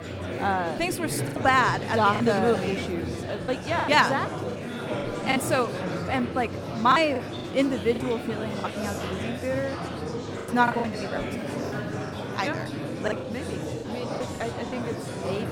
uh, things were still bad at DACA the end of the movie issues like yeah, yeah exactly and so and like my individual feeling walking out of the movie theater is not going to be representative either yeah. Like well, maybe I mean it I, I think it's a